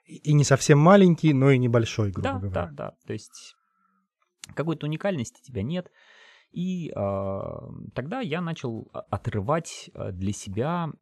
И не совсем маленький, но и небольшой, грубо говоря. Да, да, да. То есть какой-то уникальности тебя нет. И э, тогда я начал отрывать для себя